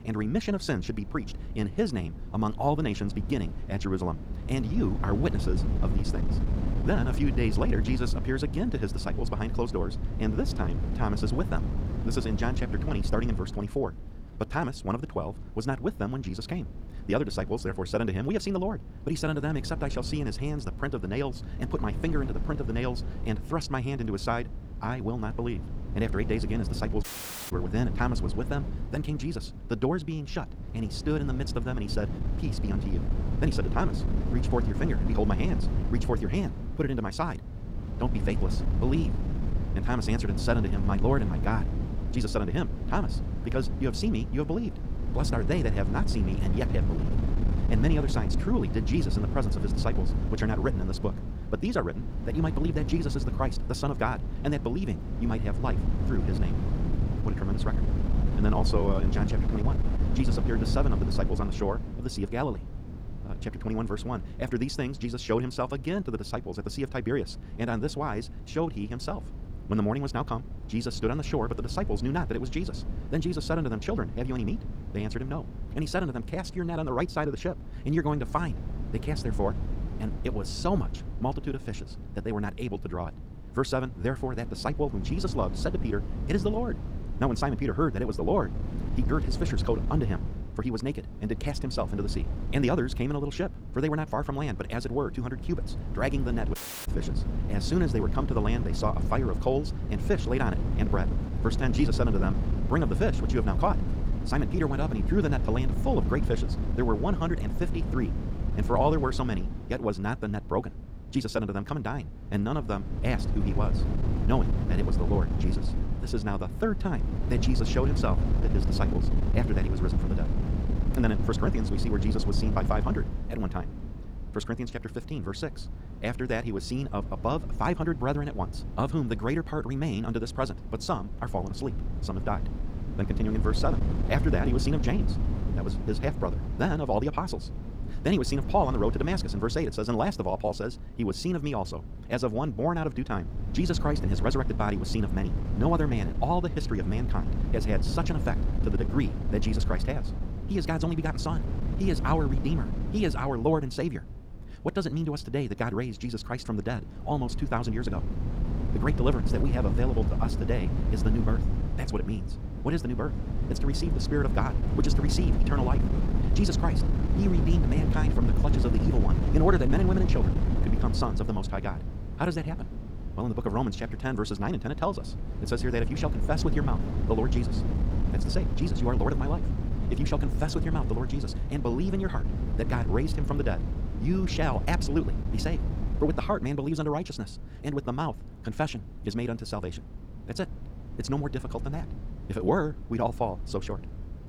and remission of sins should be preached in His name. Among all the nations, beginning at Jerusalem. And you are witnesses of these things. Then, a few days later, Jesus appears again to his disciples behind closed doors, and this time Thomas is with them. This is in John chapter 20, starting in verse 24 But Thomas, one of the twelve, was not with them when Jesus came. The other disciples therefore said unto him, We have seen the Lord. But he said unto them, Except I shall see in his hands the print of the nails, and put my finger into the print of the nails, and thrust my hand into his side, I will not believe. And after eight days again, his disciples were within, and Thomas was with them. Then came Jesus, the doors being shut, and he stood in the midst of them, and he said, Peace be unto you. Then he said to Thomas, Reach forth your finger, and behold my hands. Reach forth your hand, Put it into my side. Don't be faithless. Believe. And Thomas answered and said unto him, My Lord and my God. Jesus said unto him, Thomas, because you have seen me, you have believed. Blessed are they that have not seen me and yet have believed. And many other signs truly did Jesus in the presence of his disciples, which are not written in this book. But these are written. That you might believe that Jesus is the Christ, the Son of God, and that believing you might have life through his name. What a tremendous record. And then also uh, in John chapter 21, Jesus appeared to seven of the disciples on the shore of the Sea of Galilee. Uh, chapter 21, verse 1 After these things, Jesus showed himself again to the disciples at the Sea of Tiberias, and on this wise showed he himself when the morning was now come jesus stood on the shore but the disciples knew not that it was jesus then jesus said unto them children have you any meat they answered him no and he said unto them cast your net on the right side of the ship and you're going to find they cast therefore and it was so much multitude of fishes that they were not able to draw it verse 7 therefore that disciple whom jesus loved said to peter it is the Lord! Now when Simon Peter heard that it was the Lord, he girt his fisher's coat unto him, for he was naked, and did cast himself into the sea. And the others came in a little ship, for they were not far from land, but as it were two hundred cubits, dragging the net with fishes. As soon as they were come to the land, they saw a fire of coals, and fish laid on it, and bread. Verse ten Jesus said unto them, bring of the fish which you have now caught. Simon Peter went up and he drew the net to land full of great fishes. There were 153, and for all there were so many, yet was not the net broken. Jesus said unto them, come and dine, and none of them asked who he was, knowing that it was the Lord Jesus. This is now the third time that Jesus showed himself to his disciples after that he was risen from the dead and then in first corinthians we see where jesus was seen by five hundred at one time first corinthians chapter fifteen verse six after that he was seen of above five hundred brethren at once of whom the greater part remain unto this present but some are fallen asleep some have died then continuing in verse seven after that he was seen of james that was his half brother Then, of all the apostles. Then he was seen of Paul on the road to Damascus. In verse 8, it says, And last of all, Paul says, He was seen of me also, as of one born out of due time. Jesus Christ in his resurrected body was seen of many. No other man in all the history of mankind has had such an effect to the degree that Jesus Christ has. He is God's only begotten Son, He is our Redeemer. He is our Lord and Savior. What does it mean to us today that God raised Jesus Christ from the dead almost 2,000 years ago? The great deliverance that we have available to us today is the new birth. That's what it means. What is the new birth? It's to receive the Spirit of God, which is to receive eternal life. Jesus Christ. He redeemed mankind from the clutches of the evil one in order that men and women and children could become sons of the Most High God. How does that happen? Well, in the book of Romans, chapter 10, verses 9 and 10, it tells us it says here that if you shall confess with your mouth the Lord Jesus, that's to say, Jesus, you are Lord of my life, if you shall confess with your mouth the Lord Jesus and believe in your heart that God raised him from the dead, you shall absolutely be saved. For with the heart man believes unto righteousness, and with the mouth confession is made unto salvation. That's it. It's no more difficult than that. If it were, we'd all fall so short.